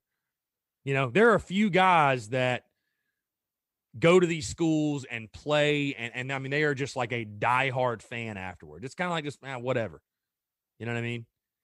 you know there are a few guys that go to these schools and play and, and i mean they are just like a diehard fan afterward it's kind of like just eh, whatever you know what i mean